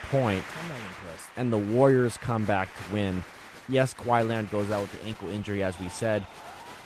point. I'm not impressed. And the Warriors come back to win. Yes, Kawhi Leonard goes out with the ankle injury, as we said.